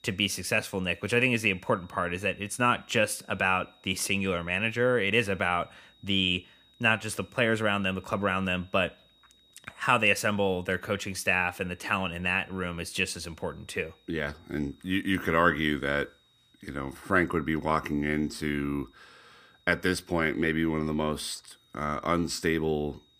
to be successful, Nick, which I think is the important part, is that it's not just about the singular manager. It is about the, not just the players around them, the club around them, but how they assemble their coaching staff and the talent in that room is just as important too. Yeah. And you, you could argue that, you know, Frank would be walking into, at this point, maybe one of the most uh, unstable